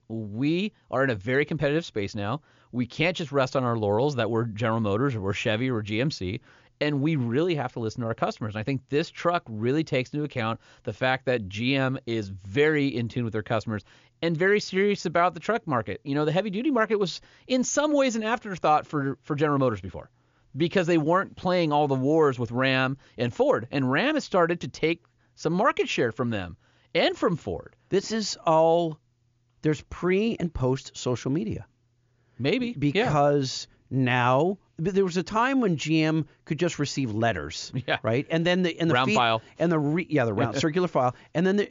we are in a very competitive space now. We can't just rest on our laurels that we're General Motors or we're Chevy or GMC and we really have to listen to our customers and i think this truck really takes into account the fact that gm is very in tune with their customers and very serious about the truck market you know the heavy duty market was in some ways an afterthought for, for general motors before because they weren't playing all the wars with ram and ford and ram has started to take some market share from them and from ford this is all there's pre and post social media maybe because yeah. now but there was a time when GM could just receive letters, yeah. right? And then the, and the round feed, file. And the re, yeah, the round circular file. And then, the,